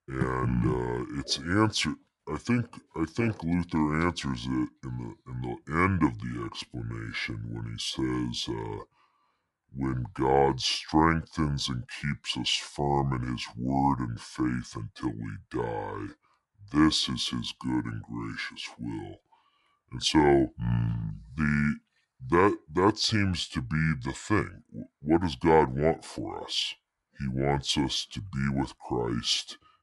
and mm-hmm. uh, it's answered. I think. I think Luther answers it in the in the end of the explanation when he says, uh, "When God strengthens and keeps us firm in His Word and faith until we die, this is His good and gracious will." And so mm. the that that seems to be the thing. W- what does God want for us? He wants us to be with Christ